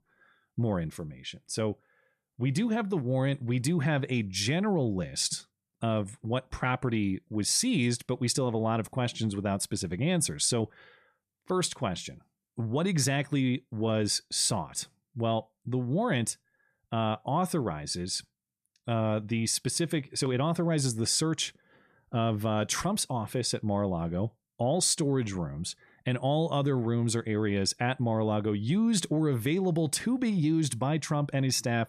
more information. So we do have the warrant. We do have a general list of what property was seized, but we still have a lot of questions without specific answers. So first question: What exactly was sought? Well, the warrant uh, authorizes uh, the specific. So it authorizes the search. Of uh, Trump's office at Mar-a-Lago, all storage rooms and all other rooms or areas at Mar-a-Lago used or available to be used by Trump and his staff,